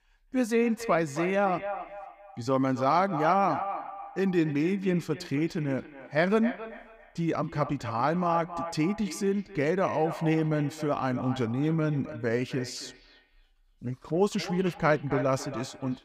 wir sehen zwei sehr, wie soll man sagen, ja, in den Medien vertretene Herren, die am Kapitalmarkt tätig sind, Gelder aufnehmen für ein Unternehmen, welches mit großen Schwierigkeiten belastet ist und